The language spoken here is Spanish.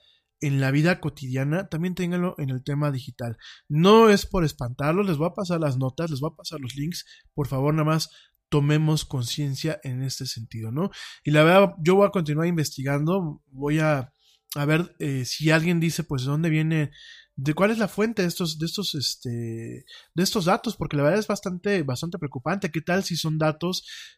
en la vida cotidiana, también tenganlo en el tema digital. No es por espantarlos, les voy a pasar las notas, les voy a pasar los links, por favor, nada más tomemos conciencia en este sentido, ¿no? Y la verdad, yo voy a continuar investigando, voy a, a ver eh, si alguien dice, pues, de dónde viene, de cuál es la fuente de estos, de estos, este, de estos datos, porque la verdad es bastante, bastante preocupante. ¿Qué tal si son datos